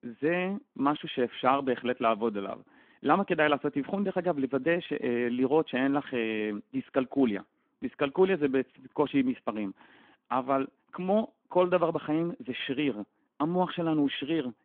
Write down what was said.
זה משהו שאפשר בהחלט לעבוד עליו. למה כדאי לעשות אבחון, דרך אגב, לוודא, לראות שאין לך אה, דיסקלקוליה. דיסקלקוליה זה בעצם מספרים. אבל כמו כל דבר בחיים, זה שריר. המוח שלנו הוא שריר,